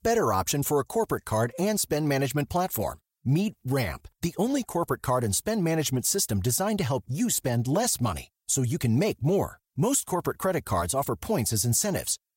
better option for a corporate card and spend management platform meet ramp the only corporate card and spend management system designed to help you spend less money so you can make more most corporate credit cards offer points as incentives